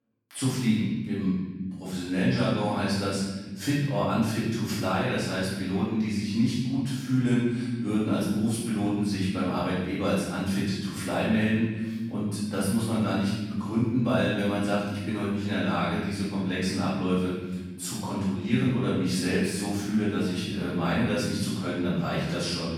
zu fliegen im professionellen Jargon heißt das fit or unfit to fly. Das heißt, Piloten, die sich nicht gut fühlen, würden als Berufspiloten sich beim Arbeitgeber als unfit to fly melden. Und das muss man gar nicht begründen, weil wenn man sagt, ich bin heute nicht in der Lage, diese komplexen Abläufe zu kontrollieren oder mich selbst so fühle, dass ich meine, das nicht zu können, dann reicht das schon